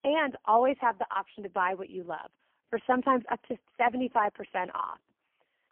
and always have the option to buy what you love for sometimes up to 75% off